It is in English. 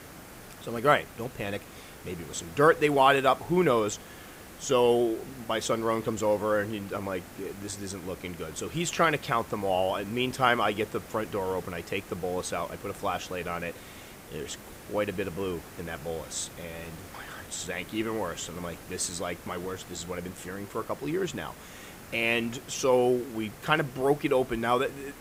So I'm like, all right, don't panic. Maybe with some dirt they wadded up. Who knows? So my son Ron comes over and I'm like this isn't looking good. So he's trying to count them all. In the meantime I get the front door open. I take the bolus out. I put a flashlight on it. There's quite a bit of blue in that bolus and my heart sank even worse. And I'm like this is like my worst. This is what I've been fearing for a couple of years now and so we kind of broke it open now that